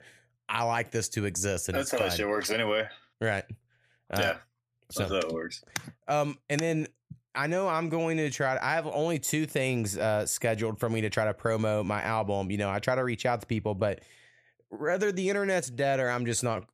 I like this to exist, and That's it's it works anyway, right,, uh, Yeah, so how it works, um, and then I know I'm going to try. To, I have only two things uh scheduled for me to try to promote my album. You know, I try to reach out to people, but, whether the internet's dead or I'm just not,